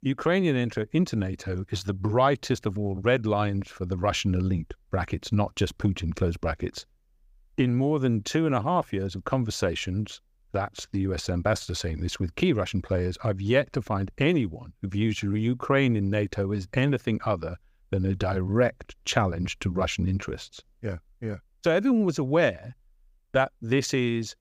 Ukrainian entry into NATO is the brightest of all red lines for the Russian elite, brackets, not just Putin, close brackets. In more than two and a half years of conversations, that's the US ambassador saying this with key Russian players, I've yet to find anyone who views Ukraine in NATO as anything other than a direct challenge to Russian interests. Yeah, yeah. So everyone was aware that this is